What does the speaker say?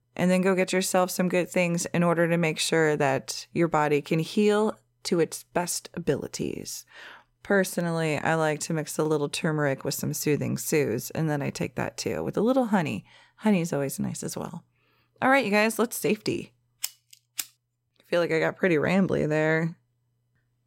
and then go get yourself some good things in order to make sure that your body can heal to its best abilities. Personally, I like to mix a little turmeric with some soothing soothes, and then I take that too with a little honey. Honey is always nice as well. All right, you guys, let's safety. I feel like I got pretty rambly there.